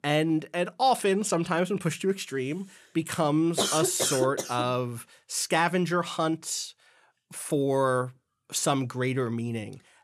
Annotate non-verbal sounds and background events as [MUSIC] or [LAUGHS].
and, and often, sometimes when pushed to extreme, becomes a sort [LAUGHS] of scavenger hunt for some greater meaning.